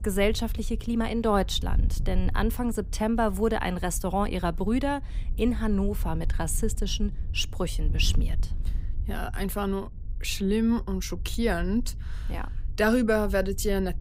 gesellschaftliche Klima in Deutschland, denn Anfang September wurde ein Restaurant ihrer Brüder in Hannover mit rassistischen Sprüchen beschmiert. Ja, einfach nur schlimm und schockierend. Ja. Darüber werdet ihr